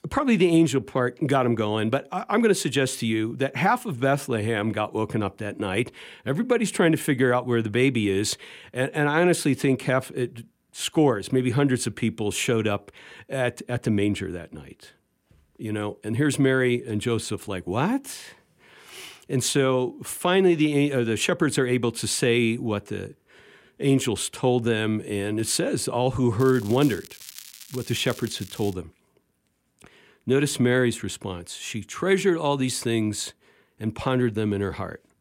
probably the angel part got them going. But I'm going to suggest to you that half of Bethlehem got woken up that night. Everybody's trying to figure out where the baby is. And, and I honestly think half, it scores, maybe hundreds of people showed up at, at the manger that night, you know. And here's Mary and Joseph, like, what? And so finally, the, uh, the shepherds are able to say what the angels told them. And it says, all who heard wondered what the shepherds had told them. Notice Mary's response she treasured all these things and pondered them in her heart,